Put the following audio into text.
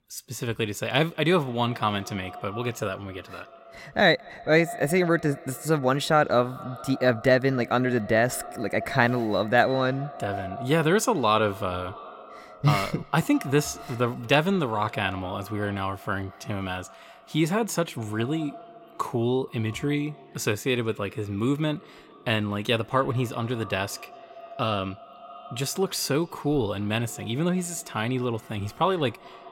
specifically to say. I, have, I do have one comment to make, but we'll get to that when we get to that all right well, i think we're this, this is a one shot of, De- of devin like under the desk like i kind of love that one devin yeah there is a lot of uh, uh i think this the devin the rock animal as we are now referring to him as he's had such really cool imagery associated with like his movement and like yeah the part when he's under the desk um just looks so cool and menacing even though he's this tiny little thing he's probably like